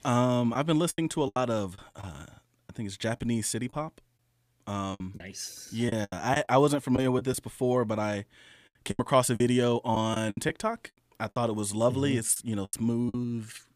Um, I've been listening to a lot of, uh, I think it's Japanese city pop. Um, nice. Yeah, I, I wasn't familiar with this before, but I came across a video on TikTok. I thought it was lovely. Mm-hmm. It's you know smooth,